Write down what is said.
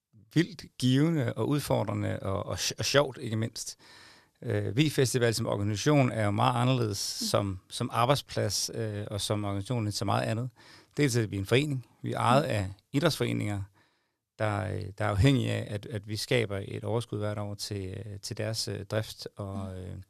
vildt givende og udfordrende og, og, og sjovt, ikke mindst. Øh, vi Festival som organisation er jo meget anderledes mm. som, som arbejdsplads øh, og som organisation så meget andet. Dels er vi en forening. Vi er ejet af mm. idrætsforeninger, der, der er afhængige af, at, at vi skaber et overskud hvert år til, til deres øh, drift og, mm.